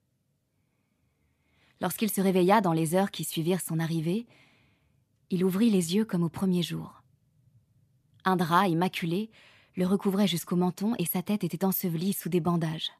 Lorsqu'il se réveilla dans les heures qui suivirent son arrivée, il ouvrit les yeux comme au premier jour. Un drap immaculé le recouvrait jusqu'au menton et sa tête était ensevelie sous des bandages.